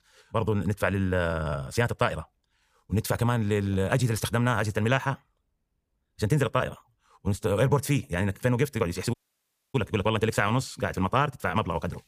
برضو ندفع لصيانه الطائره وندفع كمان للاجهزه اللي استخدمناها اجهزه الملاحه عشان تنزل الطائره ونست... ايربورت فيه يعني انك فين وقفت يقعد يحسبوا لك يقول والله انت لك ساعه ونص قاعد في المطار تدفع مبلغ وقدره